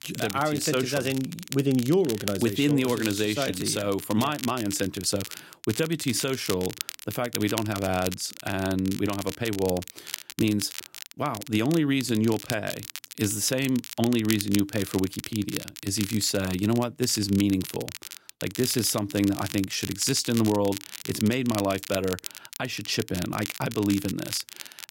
WT Our Social, incentives as in within your organization. Within or the, the organization. Society? So for my, yeah. my incentive. So with WT Social, the fact that we don't have ads and we don't have a paywall means, wow, the only reason you'll pay is the same only reason you pay for Wikipedia is if you say, you know what, this is meaningful. Like this is something that I think should exist in the world. It's made my life better. I should chip in. I I believe in this,